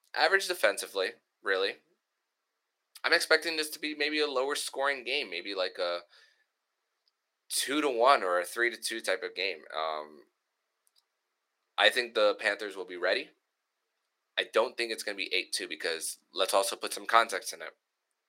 average defensively, really. I'm expecting this to be maybe a lower scoring game, maybe like a two to one or a three to two type of game. Um, I think the Panthers will be ready. I don't think it's going to be eight two because let's also put some context in it.